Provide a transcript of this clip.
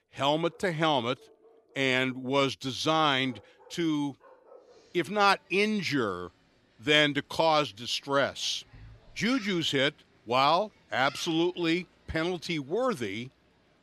helmet to helmet and was designed to if not injure then to cause distress juju's hit while absolutely penalty worthy